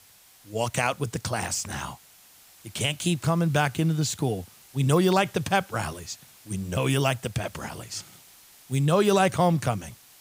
Walk out with the class now. You can't keep coming back into the school. We know you like the pep rallies. We know you like the pep rallies. We know you like homecoming.